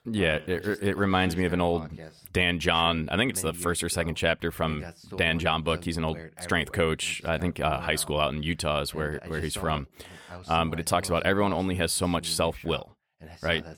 yeah it, it reminds me of an old dan john i think it's the first or second chapter from dan john book he's an old strength coach i think uh, high school out in utah is where, where he's from um, but it talks about everyone only has so much self-will right